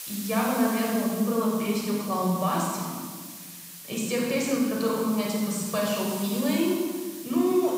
я бы, наверное, выбрала песню клаудбастинг Из тех песен, от которых у меня, типа, special feeling. Ну,